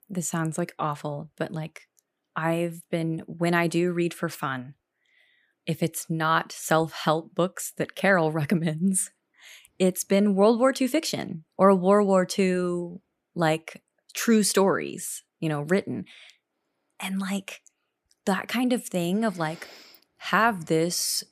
this sounds like awful, but like, I've been, when I do read for fun, if it's not self help books that Carol recommends, it's been World War II fiction or World War II, like, true stories, you know, written. And like, that kind of thing of like, have this